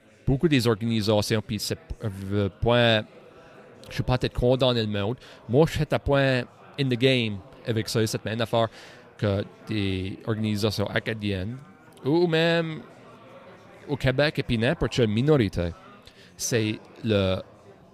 beaucoup d'organisations, puis c'est euh, point, je ne suis pas peut-être dans le mode. moi je suis à point in the game avec ça, et cette même affaire des organisations acadiennes ou même au Québec et puis n'importe quelle minorité c'est le,